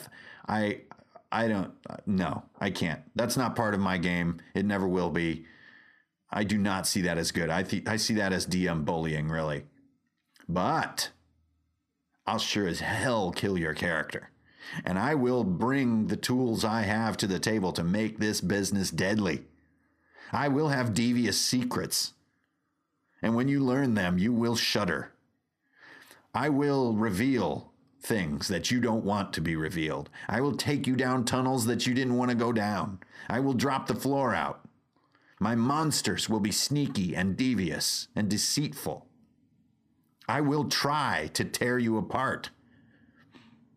I I don't no, I can't. That's not part of my game. It never will be. I do not see that as good. I, th- I see that as DM bullying, really. But I'll sure as hell kill your character. And I will bring the tools I have to the table to make this business deadly. I will have devious secrets. And when you learn them, you will shudder. I will reveal things that you don't want to be revealed. I will take you down tunnels that you didn't want to go down. I will drop the floor out. My monsters will be sneaky and devious and deceitful. I will try to tear you apart,